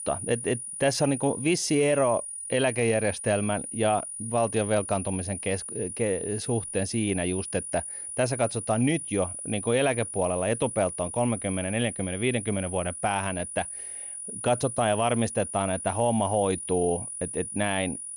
että, että tässä on niin kuin vissi ero eläkejärjestelmän ja valtion velkaantumisen kesk- kes- suhteen siinä just, että tässä katsotaan nyt jo niin kuin eläkepuolella etupeltoon 30, 40, 50 vuoden päähän, että katsotaan ja varmistetaan, että homma hoituu, että, että näin